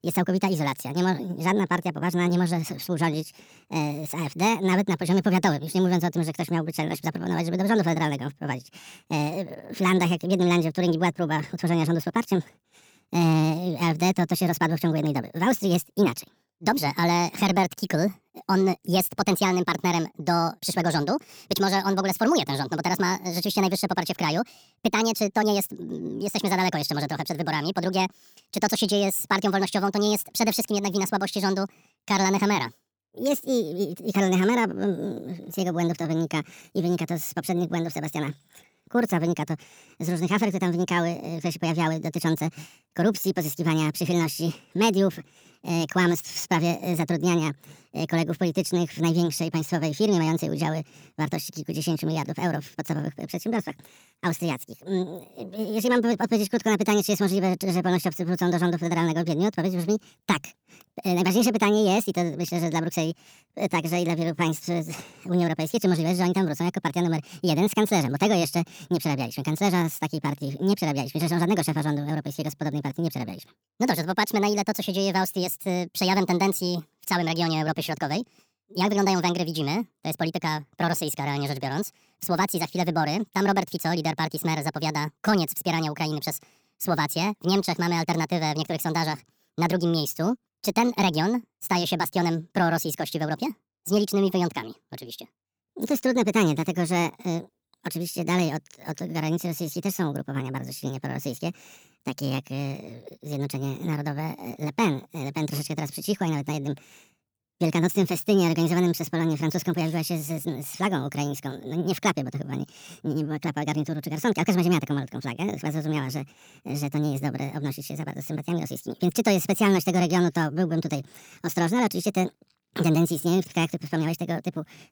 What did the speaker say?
jest całkowita izolacja. Nie mo- żadna partia poważna nie może współrządzić e, z AFD, nawet na poziomie powiatowym, już nie mówiąc o tym, że ktoś miałby czelność zaproponować, żeby do rządu federalnego wprowadzić w landach, jak w jednym landzie w Turingi była próba utworzenia rządu z poparciem AFD, to to się rozpadło w ciągu jednej doby. W Austrii jest inaczej. Dobrze, ale Herbert Kickl on jest potencjalnym partnerem do przyszłego rządu. Być może on w ogóle sformuje ten rząd, no bo teraz ma rzeczywiście najwyższe poparcie w kraju. Pytanie, czy to nie jest... Jesteśmy za daleko jeszcze może trochę przed wyborami. Po drugie, czy to, co się dzieje z Partią Wolnościową, to nie jest przede wszystkim jednak wina słabości rządu Karla Nehamera? Jest i, i, i Karla Nehamera. Z jego błędów to wynika i wynika to z poprzednich błędów Sebastiana Kurca. Wynika to z różnych afer, które tam wynikały, które się pojawiały dotyczące korupcji, pozyskiwania przychylności mediów, kłamstw w sprawie zatrudniania kolegów politycznych w największej państwowej firmie, mającej udziały wartości kilkudziesięciu miliardów euro w podstawowych przedsiębiorstwach austriackich. Jeżeli mam odpowiedzieć krótko na pytanie, czy jest możliwe, że wolnościowcy wrócą do rządu federalnego w Wiedniu, odpowiedź brzmi tak. Najważniejsze pytanie jest, i to myślę, że dla Brukseli Także i dla wielu państw Unii Europejskiej. Czy możliwe jest, że oni tam wrócą jako partia numer jeden z kanclerzem? Bo tego jeszcze nie przerabialiśmy. Kanclerza z takiej partii nie przerabialiśmy. Zresztą żadnego szefa rządu europejskiego z podobnej partii nie przerabialiśmy. No dobrze, to popatrzmy na ile to co się dzieje w Austrii jest przejawem tendencji w całym regionie Europy Środkowej. Jak wyglądają Węgry widzimy. To jest polityka prorosyjska realnie rzecz biorąc. W Słowacji za chwilę wybory. Tam Robert Fico, lider partii Smer, zapowiada koniec wspierania Ukrainy przez Słowację. W Niemczech mamy alternatywę w niektórych sondażach na drugim miejscu. Czy ten region staje się bastionem prorosyjskości w Europie? Z nielicznymi wyjątkami, oczywiście. No to jest trudne pytanie, dlatego że. Y- Oczywiście dalej od, od granicy rosyjskiej też są ugrupowania bardzo silnie prorosyjskie, takie jak Zjednoczenie Narodowe Le Pen. Le Pen troszeczkę teraz przycichła i nawet na jednym wielkanocnym festynie organizowanym przez Polonię Francuską pojawiła się z, z, z flagą ukraińską. No nie w klapie, bo to chyba nie, nie była klapa garnituru czy garsonki, ale w każdym razie miała taką malutką flagę. Chyba zrozumiała, że. Że to nie jest dobre obnosić się za bardzo z sympatiami rosyjskimi. Więc, czy to jest specjalność tego regionu, to byłbym tutaj ostrożny, ale oczywiście te tendencje istnieją i w krajach, w których wspomniałeś, tego typu